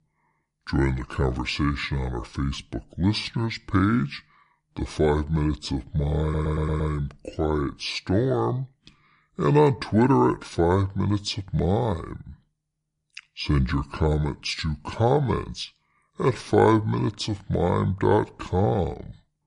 Join the conversation on our Facebook listeners page, the 5 Minutes of Mime Quiet Storm, and on Twitter at 5 Minutes of Mime. Send your comments to comments at 5minutesofmime.com.